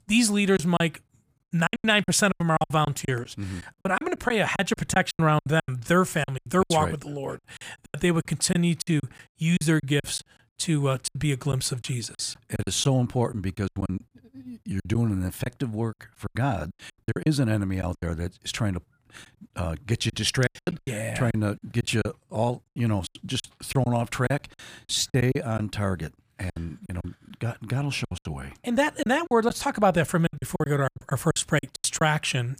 these leaders mike Ninety-nine percent of them are all volunteers, mm-hmm. but I'm going to pray a hedge of protection around them, their family, their That's walk right. with the Lord, that they would continue to use their gifts to uh, to be a glimpse of Jesus. It is so important because when you're doing an effective work for God, there is an enemy out there that is trying to uh, get you distracted, yeah. trying to get you all you know just thrown off track. Stay on target and, you know, god, god will show us a way. and in that, that word, let's talk about that for a minute before we go to our, our first break. distraction.